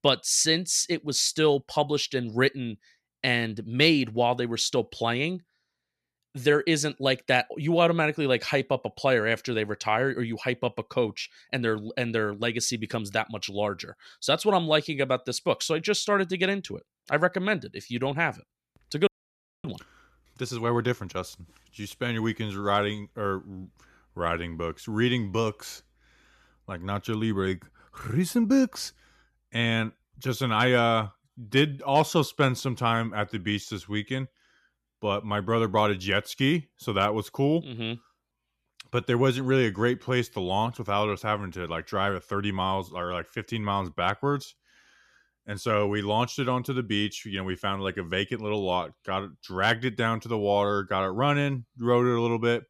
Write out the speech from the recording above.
But since it was still published and written and made while they were still playing. There isn't like that you automatically like hype up a player after they retire, or you hype up a coach and their and their legacy becomes that much larger. So that's what I'm liking about this book. So I just started to get into it. I recommend it if you don't have it. It's a good one. This is where we're different, Justin. Do you spend your weekends writing or writing books, reading books like not your Libra, like recent books? And Justin, I uh did also spend some time at the beach this weekend but my brother bought a jet ski so that was cool mm-hmm. but there wasn't really a great place to launch without us having to like drive it 30 miles or like 15 miles backwards and so we launched it onto the beach you know we found like a vacant little lot got it, dragged it down to the water got it running rode it a little bit